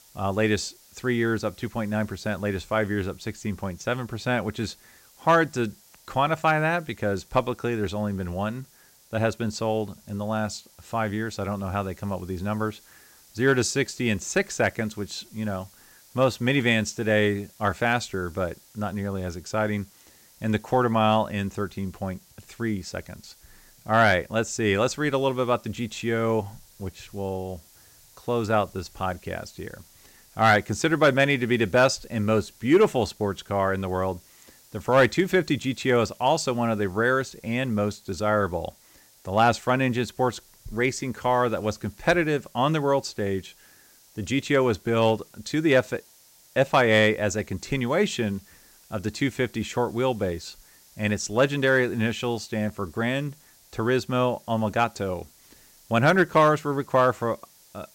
Uh, latest three years, up 2.9%. Latest five years, up 16.7%, which is hard to quantify that because publicly there's only been one that has been sold in the last five years. So I don't know how they come up with these numbers. Zero to 60 in six seconds, which, you know, most minivans today are faster, but not nearly as exciting. And the quarter mile in 13.3 seconds. All right, let's see. Let's read a little bit about the GTO, which will close out this podcast here. All right, considered by many to be the best and most beautiful sports car in the world, the Ferrari 250 GTO is also one of the rarest and most desirable. The last front engine sports racing car that was competitive on the world stage, the GTO was billed to the FIA as a continuation of the 250 short wheelbase and its legendary initials stand for Gran Turismo Omogato. 100 cars were required for